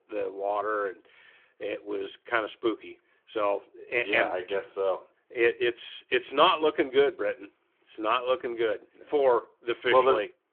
the water, and it was kind of spooky. So, and, yeah, and I guess so. It, it's it's not looking good, Britain. It's not looking good no. for the fish well, lake. There's,